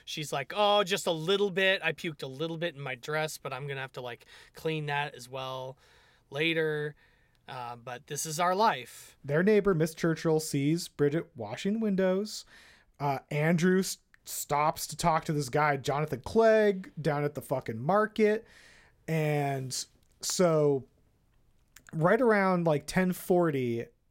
She's like, Oh, just a little bit. I puked a little bit in my dress, but I'm gonna have to like clean that as well later uh, but this is our life. Their neighbor Miss Churchill sees Bridget washing windows. Uh, Andrew st- stops to talk to this guy Jonathan Clegg down at the fucking market and so right around like